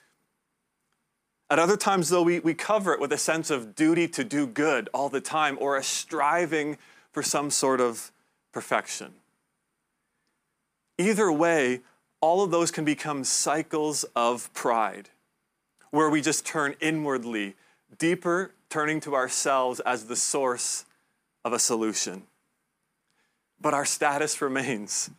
At other times, though, we we cover it with a sense of duty to do good all the time or a striving for some sort of perfection. Either way, all of those can become cycles of pride where we just turn inwardly, deeper, turning to ourselves as the source of a solution. But our status remains.